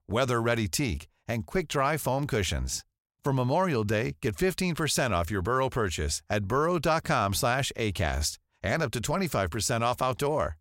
weather-ready teak, and quick-dry foam cushions. For Memorial Day, get 15% off your Burrow purchase at burrow.com acast and up to 25% off outdoor.